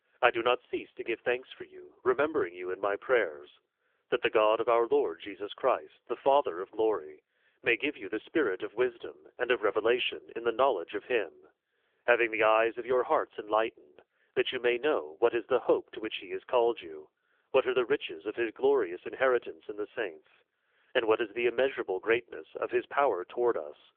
I do not cease to give thanks for you, remembering you in my prayers, that the God of our Lord Jesus Christ, the Father of glory, may give you the spirit of wisdom and of revelation in the knowledge of him, having the eyes of your hearts enlightened. That you may know what is the hope to which he has called you, what are the riches of his glorious inheritance in the saints, and what is the immeasurable greatness of his power toward us,